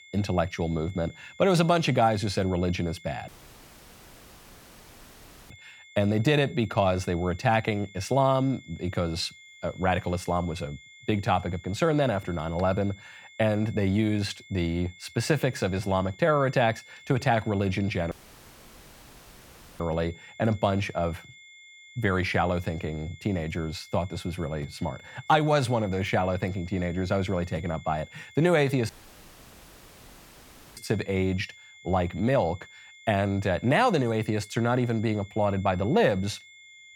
intellectual movement. But it was a bunch of guys who said religion is bad. And they did it because they were attacking Islam, because uh, radical Islam was a big topic of concern then after 9 11. And they used the specifics of Islamic terror attacks to attack religion generally. And a bunch of very shallow thinking teenagers thought this was really smart. I was one of those shallow thinking teenagers. I was really taken up by it. The new atheists have aged like milk. And uh, now the new atheists are not even being applauded by the libs